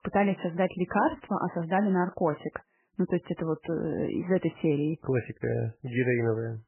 пытались создать лекарство, а создали наркотик. Ну, то есть, это вот из этой серии. Классика героиновая.